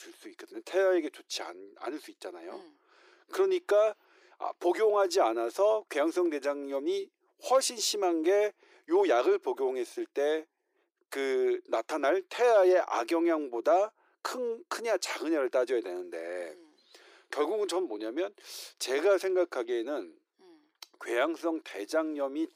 있거든요 태아에게 좋지 않, 않을 수 있잖아요 음. 그러니까 복용하지 않아서 궤양성 대장염이 훨씬 심한 게요 약을 복용했을 때그 나타날 태아의 악영향보다 큰 크냐, 작은냐를 따져야 되는데 음. 결국은 전 뭐냐면 제가 생각하기에는 궤양성 음. 대장염이